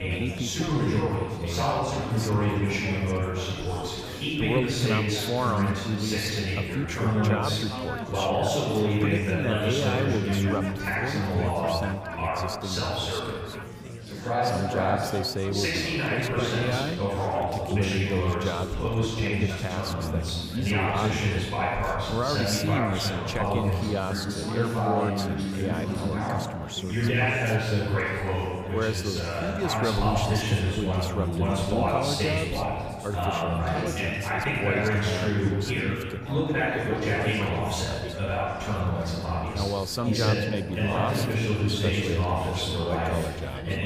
many people believe AI will have a similar impact. The World Economic Forum released a Future of Jobs report this year, predicting that AI will disrupt 44% of existing worker skills. Some jobs, they say, will be replaced by AI, particularly those jobs with repetitive tasks that can be easily automated. And we're already seeing this in check in kiosks at airports and AI powered customer service bots. Whereas those previous revolutions typically disrupted blue collar jobs, artificial intelligence is poised to have the most significant impact on white collar jobs. Now, while some jobs may be lost, especially as I mentioned in white collar jobs,